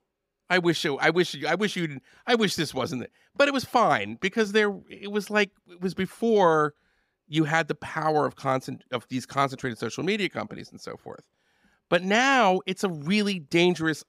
I wish you, I wish you, I wish you I wish this wasn't it. But it was fine because there, it was like, it was before you had the power of constant, of these concentrated social media companies and so forth. But now it's a really dangerous